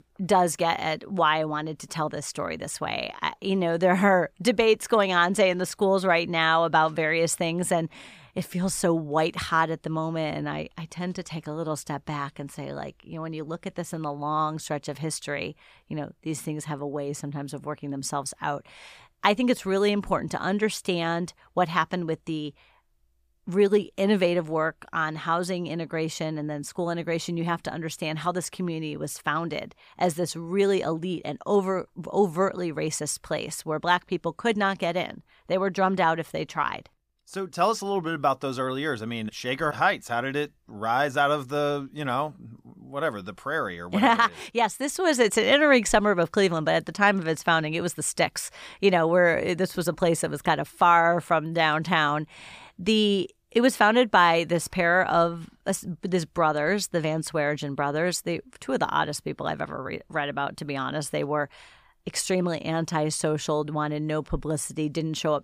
does get at why i wanted to tell this story this way I, you know there are debates going on say in the schools right now about various things and it feels so white hot at the moment and I, I tend to take a little step back and say like you know when you look at this in the long stretch of history you know these things have a way sometimes of working themselves out i think it's really important to understand what happened with the Really innovative work on housing integration and then school integration. You have to understand how this community was founded as this really elite and over, overtly racist place where Black people could not get in. They were drummed out if they tried. So tell us a little bit about those early years. I mean, Shaker Heights. How did it rise out of the you know whatever the prairie or whatever? it is? Yes, this was. It's an inner ring suburb of Cleveland, but at the time of its founding, it was the sticks. You know where this was a place that was kind of far from downtown. The it was founded by this pair of uh, this brothers, the Van Swerigen brothers. The two of the oddest people I've ever re- read about, to be honest. They were extremely antisocial, wanted no publicity, didn't show